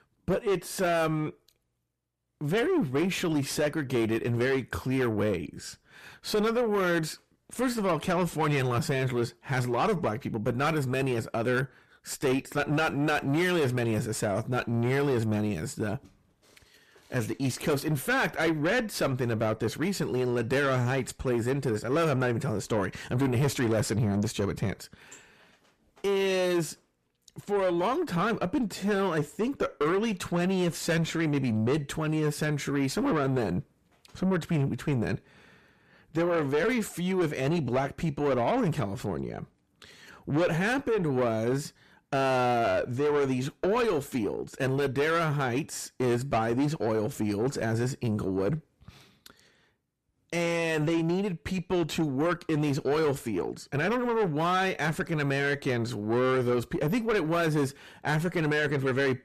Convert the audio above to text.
but it's um very racially segregated in very clear ways. So, in other words, first of all, California and Los Angeles has a lot of black people, but not as many as other states. Not not not nearly as many as the South. Not nearly as many as the as the East Coast. In fact, I read something about this recently. And Ladera Heights plays into this. I love. It. I'm not even telling the story. I'm doing a history lesson here on this. Joe Tance, is. For a long time, up until I think the early 20th century, maybe mid 20th century, somewhere around then, somewhere between then, there were very few, if any, black people at all in California. What happened was uh, there were these oil fields, and Ladera Heights is by these oil fields, as is Inglewood. And they needed people to work in these oil fields, and I don't remember why African Americans were those. People. I think what it was is African Americans were very